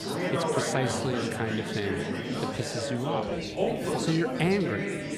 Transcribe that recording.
It's precisely the kind of thing that pisses you off. So you're angry.